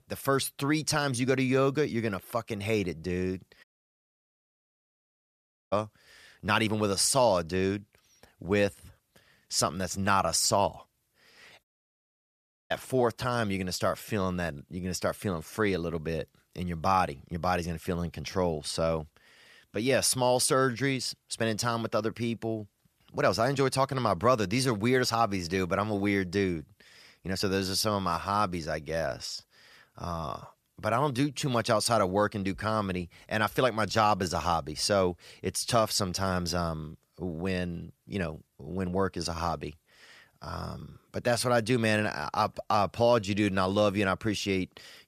the first 3 times you go to yoga you're going to fucking hate it dude not even with a saw dude with something that's not a saw that fourth time you're going to start feeling that you're going to start feeling free a little bit in your body your body's going to feel in control so but yeah small surgeries spending time with other people what else i enjoy talking to my brother these are weirdest hobbies dude but i'm a weird dude you know, so those are some of my hobbies, I guess. Uh, But I don't do too much outside of work and do comedy. And I feel like my job is a hobby, so it's tough sometimes. Um, when you know, when work is a hobby. Um, but that's what I do, man. And I, I, I applaud you, dude, and I love you, and I appreciate